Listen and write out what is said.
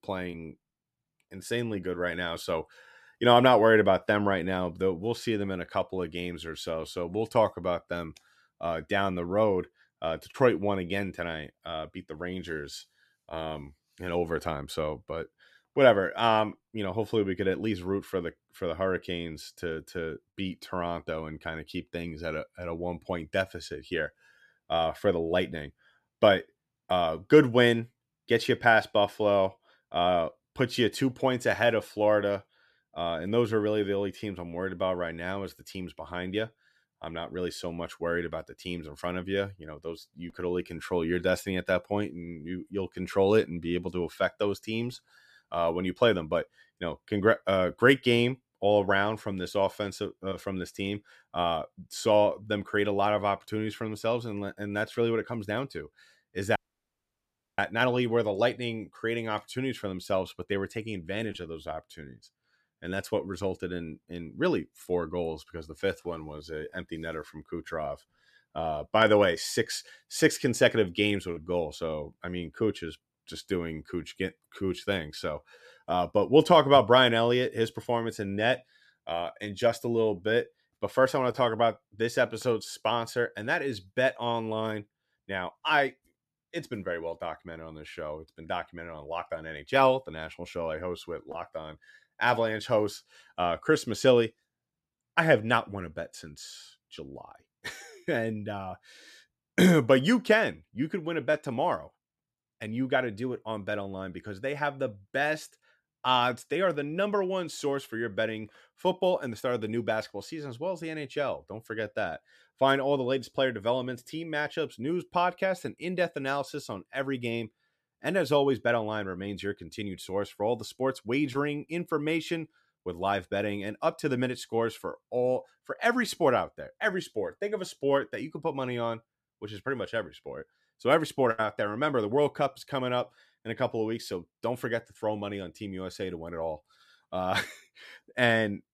playing insanely good right now. So, you know, I'm not worried about them right now, though we'll see them in a couple of games or so. So we'll talk about them uh, down the road. Uh, Detroit won again tonight, uh, beat the Rangers um, in overtime. So, but. Whatever, um, you know, hopefully we could at least root for the for the Hurricanes to to beat Toronto and kind of keep things at a, at a one point deficit here uh, for the lightning. But uh, good win gets you past Buffalo, uh, puts you two points ahead of Florida. Uh, and those are really the only teams I'm worried about right now is the teams behind you. I'm not really so much worried about the teams in front of you. You know, those you could only control your destiny at that point and you, you'll control it and be able to affect those teams. Uh, when you play them, but you know, congr- uh, great game all around from this offensive uh, from this team. Uh, saw them create a lot of opportunities for themselves, and and that's really what it comes down to, is that not only were the Lightning creating opportunities for themselves, but they were taking advantage of those opportunities, and that's what resulted in in really four goals because the fifth one was an empty netter from Kucherov. Uh, by the way, six six consecutive games with a goal. So I mean, Kuch is, just doing cooch, cooch things so uh, but we'll talk about brian elliott his performance in net uh, in just a little bit but first i want to talk about this episode's sponsor and that is bet online now i it's been very well documented on this show it's been documented on locked on nhl the national show i host with locked on avalanche host uh, chris Massilli. i have not won a bet since july and uh, but you can you could win a bet tomorrow and you got to do it on bet online because they have the best odds. They are the number one source for your betting football and the start of the new basketball season as well as the NHL. Don't forget that. Find all the latest player developments, team matchups, news podcasts and in-depth analysis on every game and as always bet online remains your continued source for all the sports wagering information with live betting and up to the minute scores for all for every sport out there. Every sport. Think of a sport that you can put money on, which is pretty much every sport. So every sport out there. Remember, the World Cup is coming up in a couple of weeks. So don't forget to throw money on Team USA to win it all. Uh, and